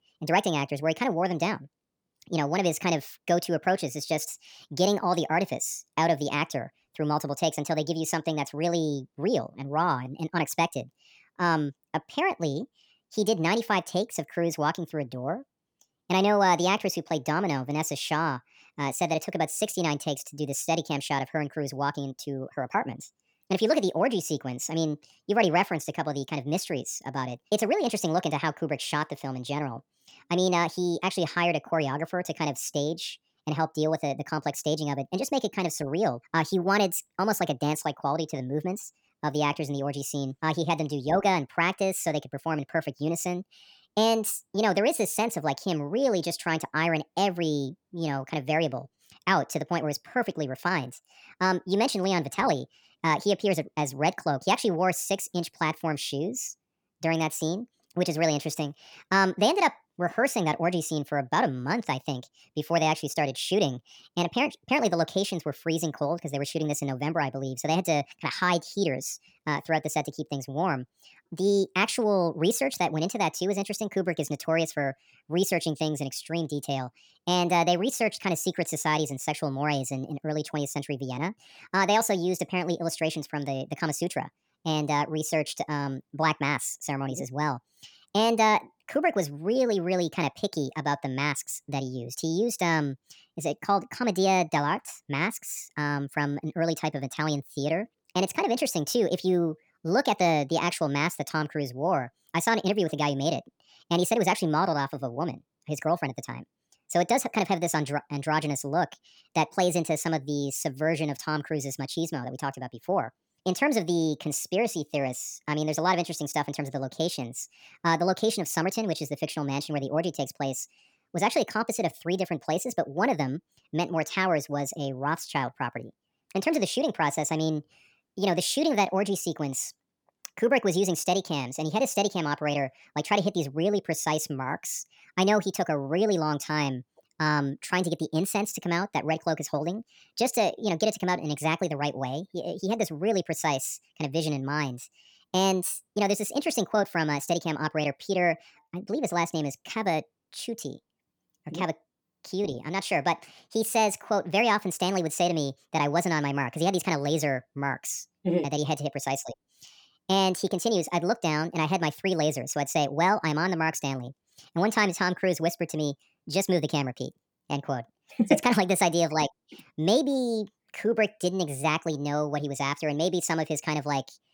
And directing actors where he kind of wore them down. You know, one of his kind of go to approaches is just getting all the artifice out of the actor through multiple takes until they give you something that's really real and raw and, and unexpected. Um, apparently, he did 95 takes of Cruz walking through a door. And I know uh, the actress who played Domino, Vanessa Shaw. Uh, said that it took about 69 takes to do this steady cam shot of her and Cruz walking into her apartment. And if you look at the orgy sequence, I mean, you've already referenced a couple of the kind of mysteries about it. It's a really interesting look into how Kubrick shot the film in general. I mean, uh, he actually hired a choreographer to kind of stage and help deal with the, the complex staging of it and just make it kind of surreal. Uh, he wanted almost like a dance-like quality to the movements of the actors in the orgy scene. Uh, he had them do yoga and practice so they could perform in perfect unison. And, you know, there is this sense of like him really just trying to iron every, you know, kind of variable out to the point where it's perfectly refined. Um, you mentioned Leon Vitelli. Uh, he appears as, a, as Red Cloak. He actually wore six-inch platform shoes. During that scene, which is really interesting. Um, they ended up rehearsing that orgy scene for about a month, I think, before they actually started shooting. And apparent, apparently, the locations were freezing cold because they were shooting this in November, I believe. So they had to kind of hide heaters uh, throughout the set to keep things warm. The actual research that went into that, too, is interesting. Kubrick is notorious for. Researching things in extreme detail, and uh, they researched kind of secret societies and sexual mores in, in early 20th century Vienna. Uh, they also used apparently illustrations from the the Kama Sutra and uh, researched um, black mass ceremonies mm-hmm. as well. And uh, Kubrick was really, really kind of picky about the masks that he used. He used. Um, is it called Commedia dell'Arte, masks, um, from an early type of Italian theater? And it's kind of interesting, too. If you look at the, the actual mask that Tom Cruise wore, I saw an interview with the guy who made it, and he said it was actually modeled off of a woman, his girlfriend at the time. So it does have kind of have this andro- androgynous look that plays into some of the subversion of Tom Cruise's machismo that we talked about before in terms of the conspiracy theorists i mean there's a lot of interesting stuff in terms of the locations uh, the location of summerton which is the fictional mansion where the orgy takes place was actually a composite of three different places but one of them meant more towers was a rothschild property in terms of the shooting process i mean you know the shooting of that orgy sequence kubrick was using steadycams and he had his Steadicam operator like try to hit these really precise marks. I know he took a really long time um, trying to get the incense to come out that red cloak is holding, just to you know get it to come out in exactly the right way. He, he had this really precise kind of vision in mind, and you know there's this interesting quote from a Steadicam operator, Peter, I believe his last name is Kavachuti or Kavachuti. Yeah. Cutie. I'm not sure, but he says, quote, very often Stanley would say to me that I wasn't on my mark because he had these kind of laser marks Mm -hmm. uh, that he had to hit precisely. And he continues, I'd look down and I had my three lasers. So I'd say, Well, I am on the mark, Stanley. And one time Tom Cruise whispered to me, Just move the camera, Pete. End quote. So it's kind of like this idea of like, maybe. Kubrick didn't exactly know what he was after. And maybe some of his kind of like, uh,